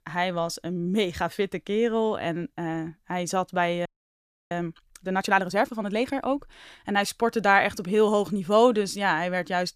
hij was een mega fitte kerel. En uh, hij zat bij um, de nationale reserve van het leger ook. En hij sportte daar echt op heel hoog niveau. Dus ja, hij werd